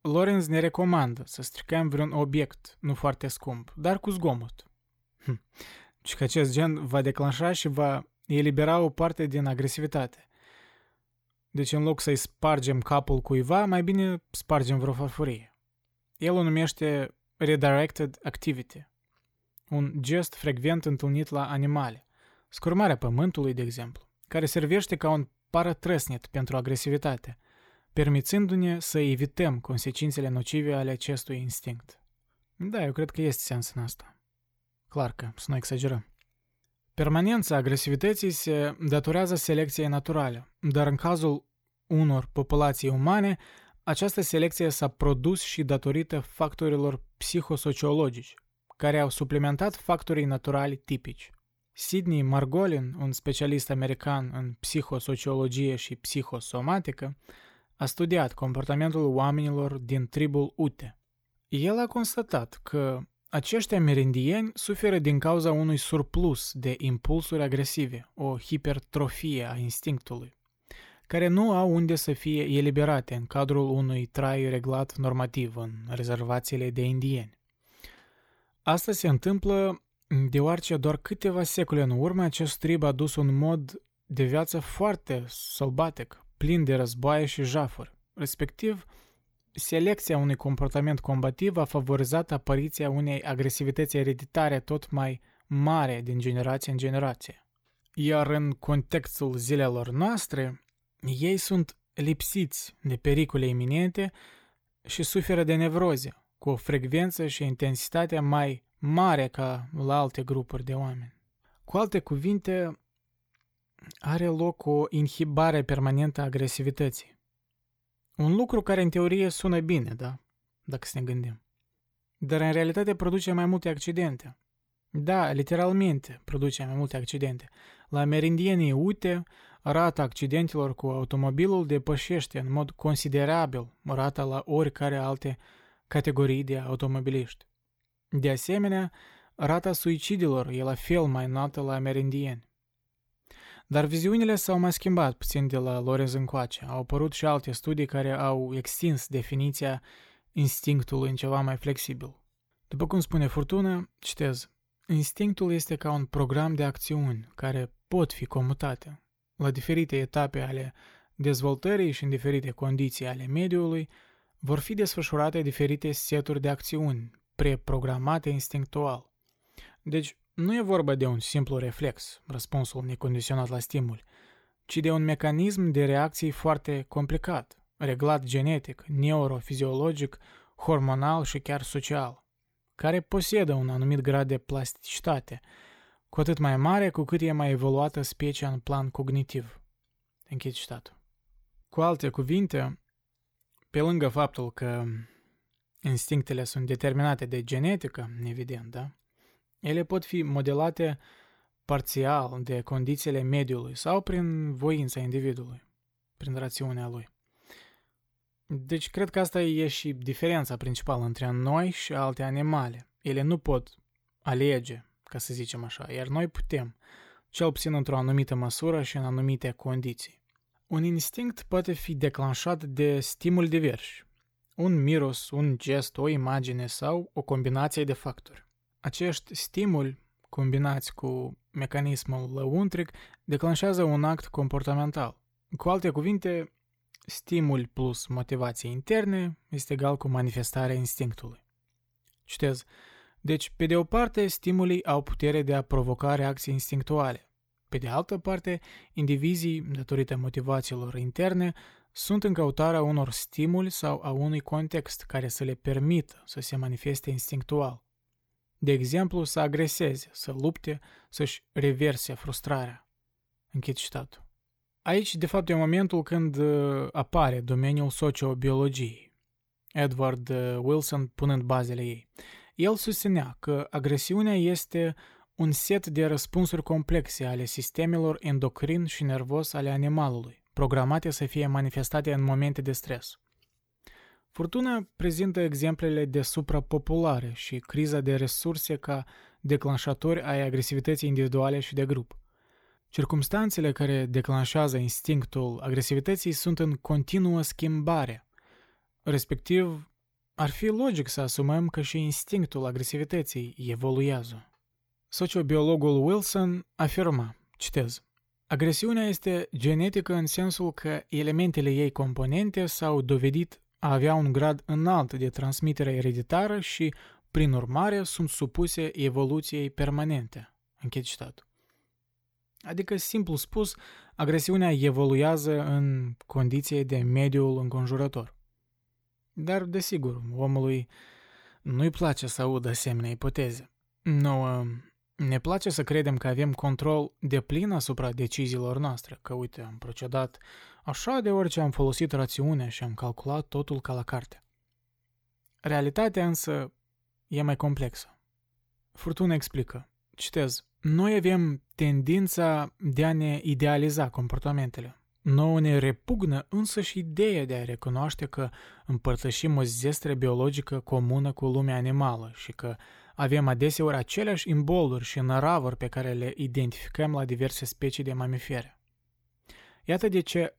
Lorenz ne recomandă să stricăm vreun obiect, nu foarte scump, dar cu zgomot. Și hm. că acest gen va declanșa și va elibera o parte din agresivitate. Deci în loc să-i spargem capul cuiva, mai bine spargem vreo farfurie. El o numește Redirected Activity. Un gest frecvent întâlnit la animale. Scurmarea pământului, de exemplu, care servește ca un pară trăsnit pentru agresivitate, permițându-ne să evităm consecințele nocive ale acestui instinct. Da, eu cred că este sens în asta. Clar că, să nu exagerăm. Permanența agresivității se datorează selecției naturale, dar în cazul unor populații umane, această selecție s-a produs și datorită factorilor psihosociologici, care au suplimentat factorii naturali tipici. Sidney Margolin, un specialist american în psihosociologie și psihosomatică, a studiat comportamentul oamenilor din tribul Ute. El a constatat că aceștia amerindieni suferă din cauza unui surplus de impulsuri agresive, o hipertrofie a instinctului, care nu au unde să fie eliberate în cadrul unui trai reglat normativ în rezervațiile de indieni. Asta se întâmplă Deoarece doar câteva secole în urmă, acest trib a dus un mod de viață foarte sălbatic, plin de războaie și jafuri. Respectiv, selecția unui comportament combativ a favorizat apariția unei agresivități ereditare tot mai mare din generație în generație. Iar în contextul zilelor noastre, ei sunt lipsiți de pericole iminente și suferă de nevroze, cu o frecvență și intensitate mai mare ca la alte grupuri de oameni. Cu alte cuvinte, are loc o inhibare permanentă a agresivității. Un lucru care în teorie sună bine, da? Dacă să ne gândim. Dar în realitate produce mai multe accidente. Da, literalmente produce mai multe accidente. La merindienii uite, rata accidentelor cu automobilul depășește în mod considerabil rata la oricare alte categorii de automobiliști. De asemenea, rata suicidilor e la fel mai înaltă la amerindieni. Dar viziunile s-au mai schimbat puțin de la Lorenz încoace, au apărut și alte studii care au extins definiția instinctului în ceva mai flexibil. După cum spune furtuna, citez: Instinctul este ca un program de acțiuni care pot fi comutate. La diferite etape ale dezvoltării și în diferite condiții ale mediului, vor fi desfășurate diferite seturi de acțiuni. Programate instinctual. Deci, nu e vorba de un simplu reflex, răspunsul necondiționat la stimul, ci de un mecanism de reacție foarte complicat, reglat genetic, neurofiziologic, hormonal și chiar social, care posedă un anumit grad de plasticitate, cu atât mai mare cu cât e mai evoluată specia în plan cognitiv. Închid Cu alte cuvinte, pe lângă faptul că Instinctele sunt determinate de genetică, evident, da? Ele pot fi modelate parțial de condițiile mediului sau prin voința individului, prin rațiunea lui. Deci, cred că asta e și diferența principală între noi și alte animale. Ele nu pot alege, ca să zicem așa, iar noi putem, cel puțin într-o anumită măsură și în anumite condiții. Un instinct poate fi declanșat de stimul divers un miros, un gest, o imagine sau o combinație de factori. Acești stimuli, combinați cu mecanismul lăuntric, declanșează un act comportamental. Cu alte cuvinte, stimul plus motivație interne este egal cu manifestarea instinctului. Citez. Deci, pe de o parte, stimulii au putere de a provoca reacții instinctuale. Pe de altă parte, indivizii, datorită motivațiilor interne, sunt în căutarea unor stimuli sau a unui context care să le permită să se manifeste instinctual. De exemplu, să agreseze, să lupte, să-și reverse frustrarea. Închid citatul. Aici, de fapt, e momentul când apare domeniul sociobiologiei, Edward Wilson punând bazele ei, el susținea că agresiunea este un set de răspunsuri complexe ale sistemelor endocrin și nervos ale animalului. Programate să fie manifestate în momente de stres. Furtuna prezintă exemplele de suprapopulare și criza de resurse ca declanșatori ai agresivității individuale și de grup. Circumstanțele care declanșează instinctul agresivității sunt în continuă schimbare, respectiv, ar fi logic să asumăm că și instinctul agresivității evoluează. Sociobiologul Wilson afirmă, citez. Agresiunea este genetică în sensul că elementele ei componente s-au dovedit a avea un grad înalt de transmitere ereditară și, prin urmare, sunt supuse evoluției permanente. Închid citat. Adică, simplu spus, agresiunea evoluează în condiție de mediul înconjurător. Dar, desigur, omului nu-i place să audă asemenea ipoteze. Nu, no, ne place să credem că avem control de plin asupra deciziilor noastre, că uite, am procedat așa de orice am folosit rațiune și am calculat totul ca la carte. Realitatea însă e mai complexă. Furtuna explică, citez, noi avem tendința de a ne idealiza comportamentele. Nouă ne repugnă însă și ideea de a recunoaște că împărtășim o zestre biologică comună cu lumea animală și că avem adeseori aceleași imboluri și năravuri pe care le identificăm la diverse specii de mamifere. Iată de ce